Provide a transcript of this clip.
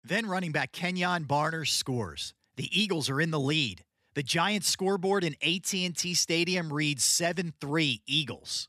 Then running back Kenyon Barner scores. The Eagles are in the lead. The Giants scoreboard in AT&T Stadium reads 7-3 Eagles.